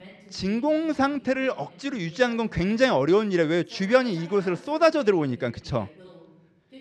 진공 상태를 억지로 유지하는 건 굉장히 어려운 일이에요. 왜? 주변이 이것을 쏟아져 들어오니까, 그죠?